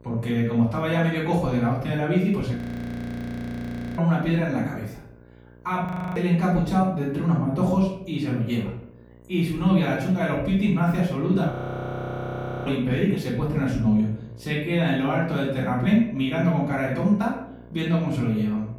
Porque, como estaba ya medio cojo de la hostia de la bici, pues se cae con una piedra en la cabeza. Aparece el encapuchado de entre unos matojos y se lo lleva. Y su novia, la chunga de los pitis, no hace absolutamente por impedir que secuestren a su novio. Se queda en lo alto del terraplén, mirando con cara de tonta, viendo cómo se lo llevan.